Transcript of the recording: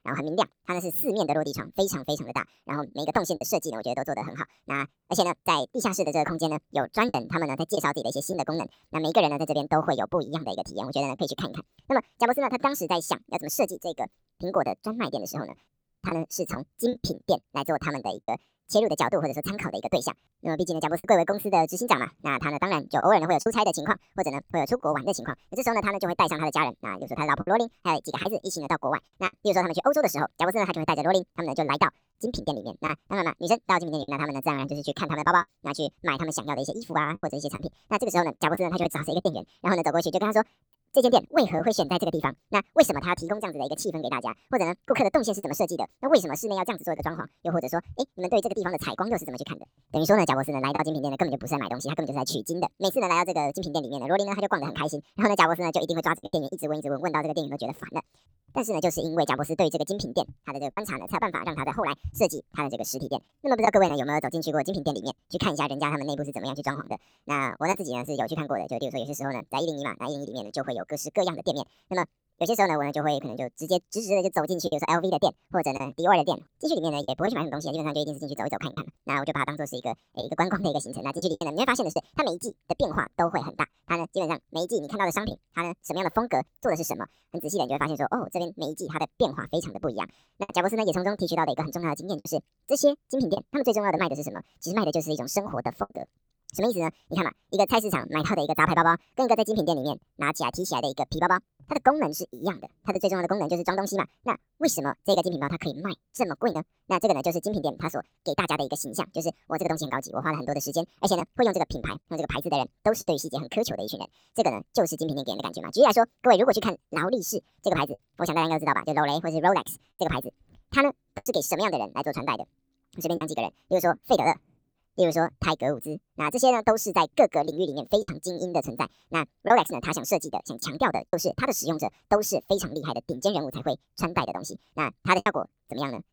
然后很明亮。它呢是四面的落地窗，非常非常的大。然后每一个动线的设计呢，我觉得都做得很好。那而且呢，在地下室的这个空间呢。有专人，他们呢在介绍自己的一些新的功能。那每一个人呢，在这边都会有不一样的一个体验。我觉得呢，可以去看一看。那么，贾博斯呢，他当时在想要怎么设计这个苹果的专卖店的时候呢，他呢是从精品店来做他们的一个切入的角度，或者说参考的一个对象。那么，毕竟呢，贾布斯贵为公司的执行长嘛，那他呢，当然就偶尔呢会有出差的情况。或者呢，会有出国玩的情况，那这时候呢，他呢就会带上他的家人，那比如说他的老婆罗琳，还有几个孩子一起呢到国外。那例如说他们去欧洲的时候，贾伯斯呢他就会带着罗琳，他们呢就来到精品店里面。那当然嘛，女生到精品店里面，那他们呢自然而然就是去看他们的包包，那去买他们想要的一些衣服啊，或者一些产品。那这个时候呢，贾伯斯呢他就会找着一个店员，然后呢走过去就跟他说。这间店为何会选在这个地方？那为什么他要提供这样子的一个气氛给大家？或者呢，顾客的动线是怎么设计的？那为什么室内要这样子做一个装潢？又或者说，哎，你们对于这个地方的采光又是怎么去看的？等于说呢，贾博士呢来到精品店呢，根本就不是来买东西，他根本就是来取经的。每次呢来到这个精品店里面呢，罗琳呢他就逛得很开心，然后呢贾博士呢就一定会抓这个店员一直问，一直问，问到这个店员都觉得烦了。但是呢，就是因为贾博斯对于这个精品店他的这个观察呢，才有办法让他在后来设计他的这个实体店。那么不知道各位呢有没有走进去过精品店里面去看一下人家他们内部是怎么样去装潢的？那我呢自己呢是有去看过的，就例如说有些时候呢，在一零一嘛，那一零一里面呢就会有各式各样的店面。那么有些时候呢，我呢就会可能就直接直直的就走进去，例如说 LV 的店。或者呢 d 奥 o r 的店进去里面呢，也不会去买什么东西啊，基本上就一定是进去走一走看一看嘛。那我就把它当做是一个诶、欸，一个观光的一个行程。那进去里面呢，你会发现的是，它每一季的变化都会很大。它呢，基本上每一季你看到的商品，它呢什么样的风格，做的是什么，很仔细的你就会发现说，哦，这边每一季它的变化非常的不一样。那贾博士呢，也从中提取到的一个很重要的经验就是这些。精品店，他们最重要的卖的是什么？其实卖的就是一种生活的风格。什么意思呢？你看嘛，一个菜市场买到的一个杂牌包包，跟一个在精品店里面拿起来提起来的一个皮包包，它的功能是一样的。它的最重要的功能就是装东西嘛。那为什么这个精品包它可以卖这么贵呢？那这个呢，就是精品店它所给大家的一个形象，就是。我、哦、这个东西很高级，我花了很多的时间，而且呢，会用这个品牌、用这个牌子的人，都是对于细节很苛求的一群人。这个呢，就是精品店给人的感觉嘛。举例来说，各位如果去看劳力士这个牌子，我想大家应该都知道吧，就劳雷或者是 Rolex 这个牌子，它呢都是给什么样的人来做穿戴的？随便讲几个人，例如说费德勒，例如说泰格伍兹。那这些呢，都是在各个领域里面非常精英的存在。那 Rolex 呢，它想设计的、想强调的，就是它的使用者都是非常厉害的顶尖人物才会穿戴的东西。那它的效果怎么样呢